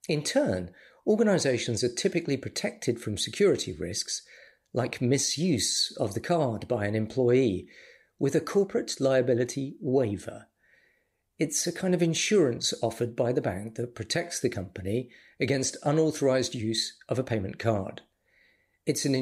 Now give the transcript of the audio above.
In turn, organisations are typically protected from security risks like misuse of the card by an employee with a corporate liability waiver. It's a kind of insurance offered by the bank that protects the company against unauthorised use of a payment card. It's an